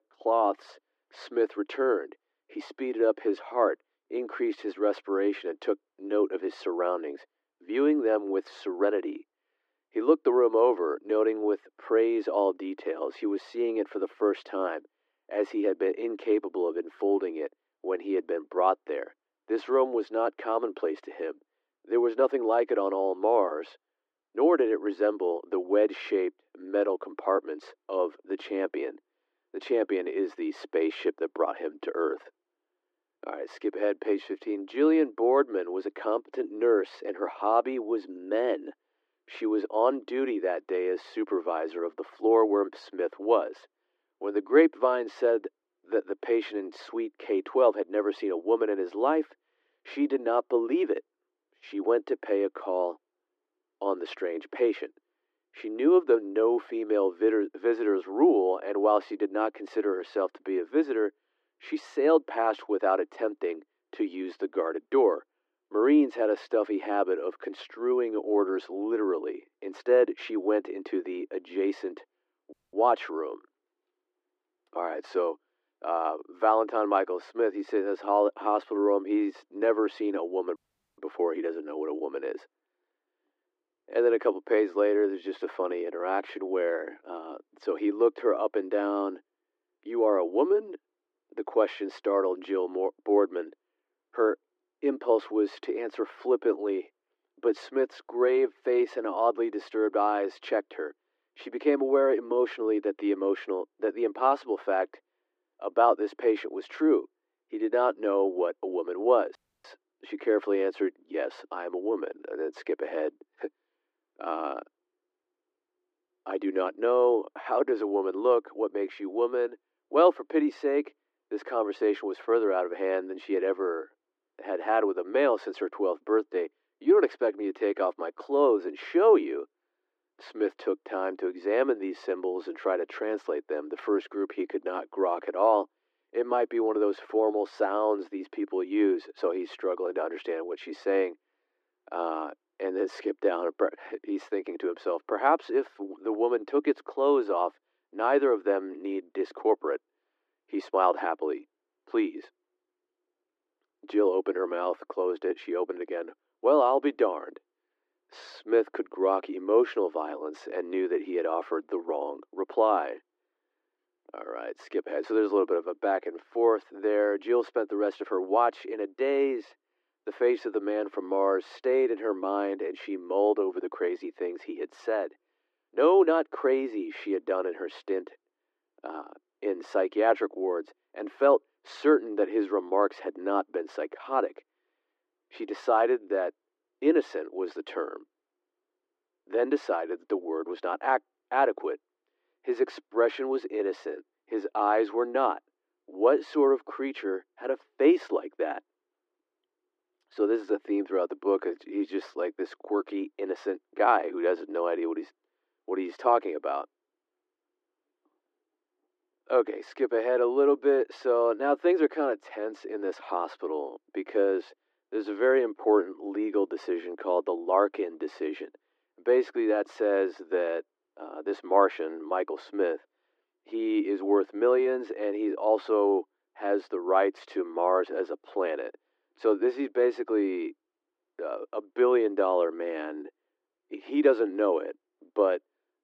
cloths, Smith returned. He speeded up his heart, increased his respiration, and took note of his surroundings, viewing them with serenity. He looked the room over, noting with praise all details. He was seeing it for the first time, as he had been incapable of enfolding it. When he had been brought there, this room was not commonplace to him. There was nothing like it on all Mars, nor did it resemble the wedge shaped metal compartments of the Champion. The Champion is the spaceship that brought him to Earth. All right, skip ahead, page 15. Jillian Boardman was a competent nurse and her hobby was men. She was on duty that day as supervisor of the floor where Smith was. When the grapevine said, that the patient in suite K 12 had never seen a woman in his life, she did not believe it. She went to pay a call on the strange patient. She knew of the no female visitors rule, and while she did not consider herself to be a visitor, she sailed past without attempting to use the guarded door. Marines had a stuffy habit of construing orders literally. Instead, she went into the adjacent watch room. All right, so. Uh, Valentine Michael Smith. He's sitting in this hol- hospital room. He's never seen a woman before. He doesn't know what a woman is. And then a couple of pages later, there's just a funny interaction where. uh So he looked her up and down. You are a woman. The question startled Jill Moore- Boardman. Her impulse was to answer flippantly, but Smith's grave face and oddly disturbed eyes checked her. She became aware emotionally that the emotional that the impossible fact. About this patient was true; he did not know what a woman was. She carefully answered, "Yes, I am a woman, and then skip ahead. uh, I do not know how does a woman look, what makes you woman? Well, for pity's sake, this conversation was further out of hand than she had ever had had with a male since her twelfth birthday. You don't expect me to take off my clothes and show you. Smith took time to examine these symbols and try to translate them. The first group he could not grok at all. It might be one of those formal sounds these people use. So he's struggling to understand what she's saying. Uh, and then skip down. He's thinking to himself, perhaps if the woman took its clothes off, neither of them need discorporate. He smiled happily. Please. Jill opened her mouth, closed it. She opened it again. Well, I'll be darned. Smith could grok emotional violence and knew that he had offered the wrong reply. All right, skip ahead. So there's a little bit of a back and forth there. Jill spent the rest of her watch in a daze. The face of the man from Mars stayed in her mind and she mulled over the crazy things he had said. No, not crazy, she had done in her stint uh, in psychiatric wards and felt certain that his remarks had not been psychotic. She decided that innocent was the term, then decided that the word was not a- adequate. His expression was innocent. His eyes were not. What sort of creature had a face like that? So this is a theme throughout the book. He's just like this quirky, innocent guy who has no idea what he's what he's talking about. Okay, skip ahead a little bit. So now things are kind of tense in this hospital because there's a very important legal decision called the Larkin decision. Basically that says that uh, this Martian, Michael Smith, he is worth millions, and he also has the rights to Mars as a planet. So this is basically a, a billion-dollar man. He doesn't know it, but